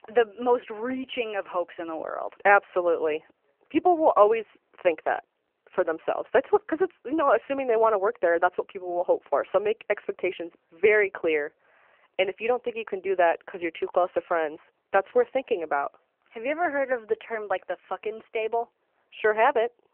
the most reaching of hopes in the world absolutely people will always think that for themselves that's what because it's you know assuming they want to work there that's what people will hope for so make expectations very clear and if you don't think you can do that because you're too close to friends that's worth thinking about have you ever heard of the term like the fucking stable sure have it